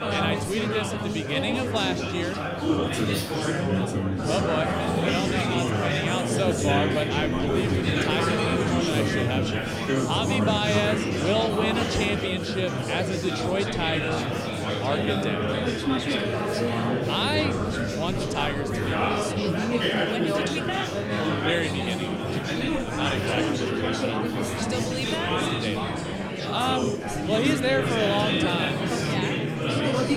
and i tweeted this at the beginning of last year oh boy i don't know how it's panning out so far but i believed in the tigers maybe more than i should have javi baez will win a championship as a detroit tiger mark it down i want the tigers to be good so bad when did I, you tweet that very beginning of last year i'm not exactly sure i don't we you still believe that what's the date on that um well he's there for a long time yeah